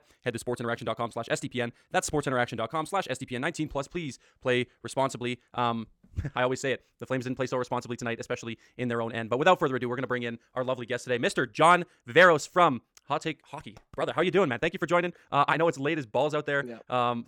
Head to sportsinteraction.com/sdpn. That's sportsinteraction.com/sdpn. 19 plus. Please play responsibly. Um, I always say it. The Flames didn't play so responsibly tonight, especially in their own end. But without further ado, we're going to bring in our lovely guest today, Mr. John Veros from Hot Take Hockey. Brother, how are you doing, man? Thank you for joining. Uh, I know it's late as balls out there. Yeah. Um.